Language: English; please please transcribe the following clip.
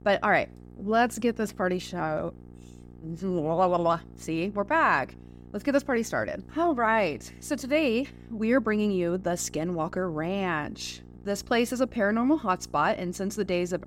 But all right, let's get this party show. See, we're back. Let's get this party started. All right. So, today we are bringing you the Skinwalker Ranch. This place is a paranormal hotspot, and since the days of